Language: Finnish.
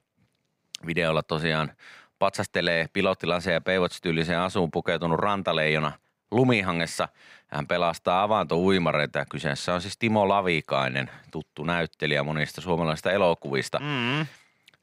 Videolla tosiaan patsastelee pilottilansa ja peivotstyyliseen asuun pukeutunut rantaleijona lumihangessa. Hän pelastaa avaantouimareita. Kyseessä on siis Timo Lavikainen, tuttu näyttelijä monista suomalaisista elokuvista. Mm.